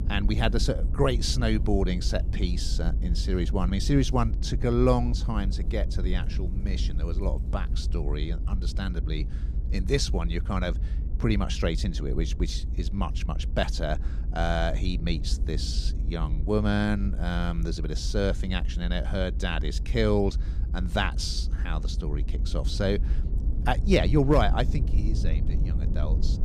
and we had this great snowboarding set piece in Series One. I mean, Series One took a long time to get to the actual mission. There was a lot of backstory, and understandably, in this one, you're kind of pretty much straight into it, which which is much much better. Uh, he meets this young woman. Um, there's a bit of surfing action in it. Her dad is killed, and that's how the story kicks off. So. Uh, yeah you're right i think he is aimed at young adults